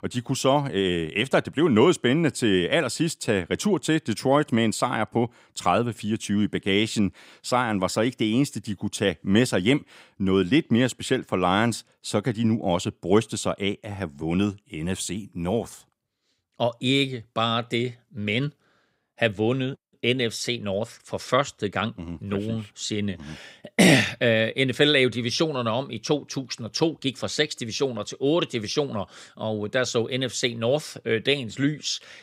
og de kunne så, øh, efter at det blev noget spændende til allersidst, tage retur til Detroit med en sejr på 30-24 i bagagen. Sejren var så ikke det eneste, de kunne tage med sig hjem. Noget lidt mere specielt for Lions, så kan de nu også bryste sig af at have vundet NFC North. Og ikke bare det, men have vundet NFC North for første gang mm-hmm. nogensinde. Mm-hmm. Uh, NFL lavede divisionerne om i 2002, gik fra 6 divisioner til otte divisioner, og der så NFC North uh, dagens lys.